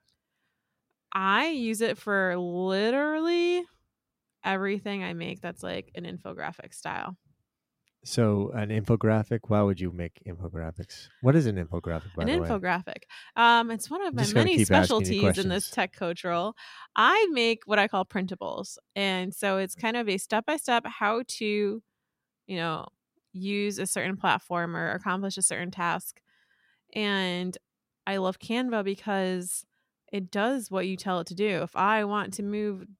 I use it for literally everything I make that's like an infographic style. So, an infographic. Why would you make infographics? What is an infographic? By an the way, an infographic. Um, it's one of I'm my many specialties in this tech coach role. I make what I call printables, and so it's kind of a step-by-step how to, you know, use a certain platform or accomplish a certain task. And I love Canva because it does what you tell it to do. If I want to move